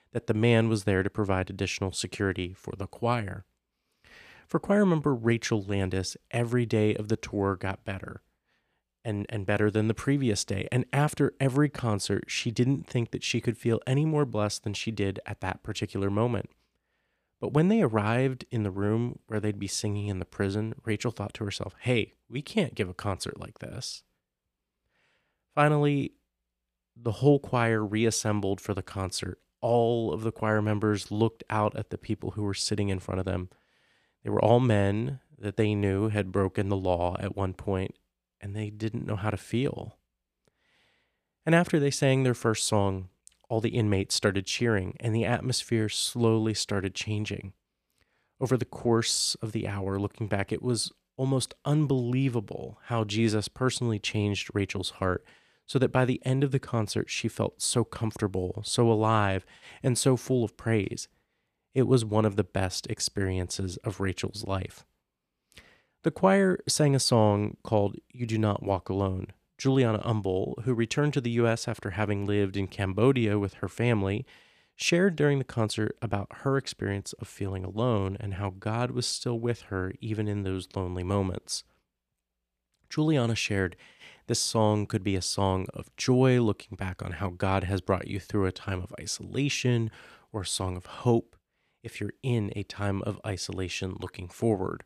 that the man was there to provide additional security for the choir. For choir member Rachel Landis, every day of the tour got better. And, and better than the previous day. And after every concert, she didn't think that she could feel any more blessed than she did at that particular moment. But when they arrived in the room where they'd be singing in the prison, Rachel thought to herself, hey, we can't give a concert like this. Finally, the whole choir reassembled for the concert. All of the choir members looked out at the people who were sitting in front of them. They were all men that they knew had broken the law at one point. And they didn't know how to feel. And after they sang their first song, all the inmates started cheering, and the atmosphere slowly started changing. Over the course of the hour, looking back, it was almost unbelievable how Jesus personally changed Rachel's heart so that by the end of the concert, she felt so comfortable, so alive, and so full of praise. It was one of the best experiences of Rachel's life the choir sang a song called you do not walk alone juliana umble who returned to the us after having lived in cambodia with her family shared during the concert about her experience of feeling alone and how god was still with her even in those lonely moments. juliana shared this song could be a song of joy looking back on how god has brought you through a time of isolation or a song of hope if you're in a time of isolation looking forward.